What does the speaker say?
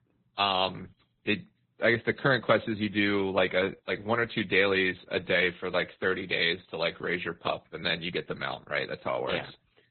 Um, it. I guess the current quest is you do like a like one or two dailies a day for like thirty days to like raise your pup, and then you get the mount, right? That's how it works.